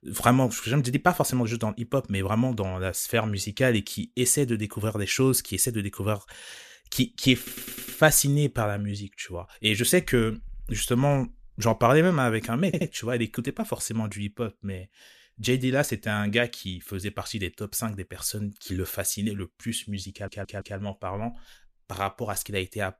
Vraiment, je ne dis pas forcément juste dans le hip-hop, mais vraiment dans la sphère musicale et qui essaient de découvrir des choses, qui essaient de découvrir... Qui, qui est fasciné par la musique, tu vois. Et je sais que, justement... J'en parlais même avec un mec, tu vois. Il n'écoutait pas forcément du hip-hop, mais jD Dilla, c'était un gars qui faisait partie des top 5 des personnes qui le fascinaient le plus musicalement parlant par rapport à ce qu'il a été